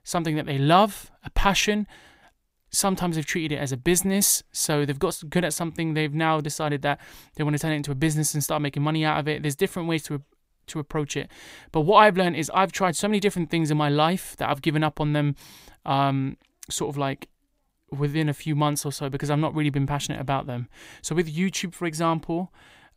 something that they love a passion Sometimes they've treated it as a business, so they've got good at something they've now decided that they want to turn it into a business and start making money out of it. There's different ways to to approach it, but what I've learned is I've tried so many different things in my life that I've given up on them um sort of like within a few months or so because I've not really been passionate about them. so with YouTube, for example,